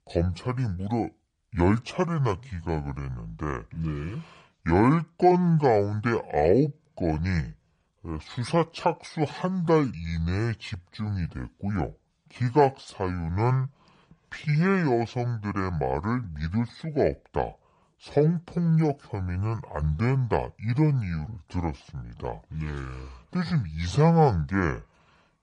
검찰이 무려 열 차례나 기각을 했는데, 열건 네. 가운데 아홉 건이 수사 착수 한달 이내에 집중이 됐고요. 기각 사유는 피해 여성들의 말을 믿을 수가 없다. 성폭력 혐의는 안 된다. 이런 이유를 들었습니다. 네. 근데 좀 이상한 게,